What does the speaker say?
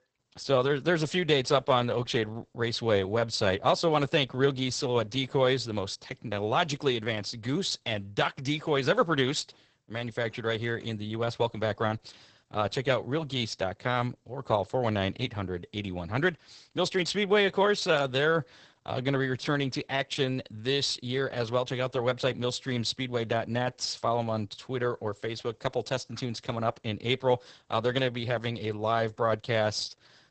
Uh, so there's, there's a few dates up on the Oakshade Raceway website. Also want to thank Real Geese Silhouette Decoys, the most technologically advanced goose and duck decoys ever produced, they're manufactured right here in the U.S. Welcome back, Ron. Uh, check out realgeese.com or call 419-800-8100. Mill Speedway, of course, uh, they're – uh, going to be returning to action this year as well. Check out their website, MillstreamSpeedway.net. Follow them on Twitter or Facebook. A couple testing tunes coming up in April. Uh, they're going to be having a live broadcast